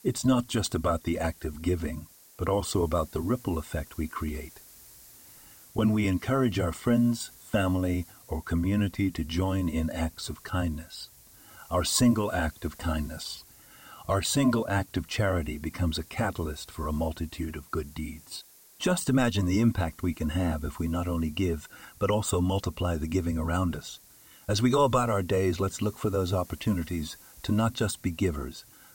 It's not just about the act of giving, but also about the ripple effect we create. When we encourage our friends, family, or community to join in acts of kindness, our single act of kindness, our single act of charity becomes a catalyst for a multitude of good deeds. Just imagine the impact we can have if we not only give, but also multiply the giving around us. As we go about our days, let's look for those opportunities to not just be givers,